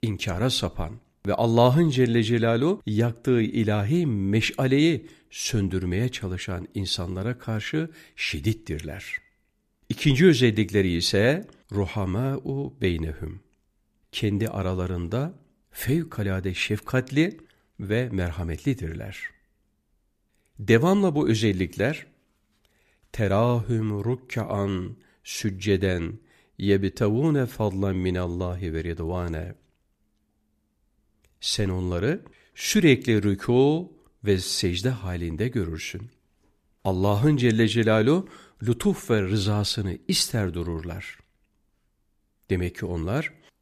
inkara sapan ve Allah'ın Celle Celaluhu yaktığı ilahi meşaleyi söndürmeye çalışan insanlara karşı şiddettirler. İkinci özellikleri ise ruhama u beynehüm. Kendi aralarında fevkalade şefkatli ve merhametlidirler. Devamla bu özellikler terahüm rukkaan sücceden يَبْتَوُونَ فَضْلًا مِنَ اللّٰهِ وَرِضْوَانَ Sen onları sürekli rükû ve secde halinde görürsün. Allah'ın Celle Celaluhu lütuf ve rızasını ister dururlar. Demek ki onlar